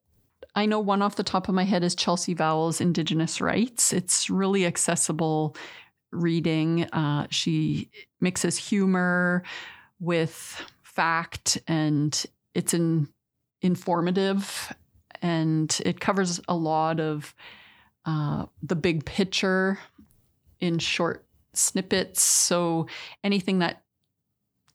I know one off the top of my head is Chelsea Vowell's Indigenous Rights. It's really accessible reading. Uh, she mixes humor with fact and it's an informative and it covers a lot of uh, the big picture in short snippets. So anything that